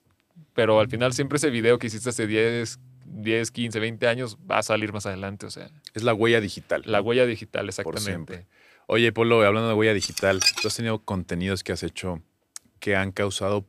pero al final siempre ese video que hiciste hace 10... 10, 15, 20 años va a salir más adelante. O sea, es la huella digital. La huella digital, exactamente. Por Oye, Polo, hablando de huella digital, ¿tú has tenido contenidos que has hecho que han causado